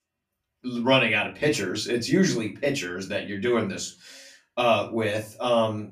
running out of pitchers. It's usually pitchers that you're doing this. Uh, with, um